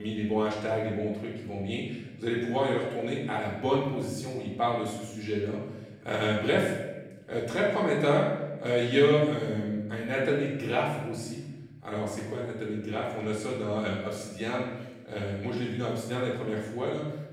mis les bons hashtags, les bons trucs qui vont bien, vous allez pouvoir y retourner à la bonne position où il parle de ce sujet-là. Euh, bref, euh, très prometteur, il euh, y a euh, un atomique Graph aussi. Alors, c'est quoi Anatomic Graph? On a ça dans euh, Obsidian. Euh, moi, je l'ai vu dans Obsidian la première fois. Là.